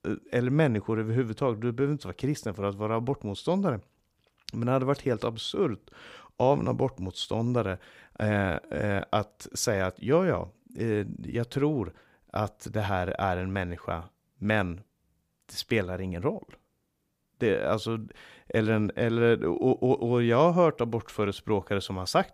eller människor överhuvudtaget. Du behöver inte vara kristen för att vara abortmotståndare. Men det hade varit helt absurt av en abortmotståndare att säga att ja, ja, jag tror att det här är en människa, men det spelar ingen roll. Alltså, eller, eller, och, och, och jag har hört av abortförespråkare som har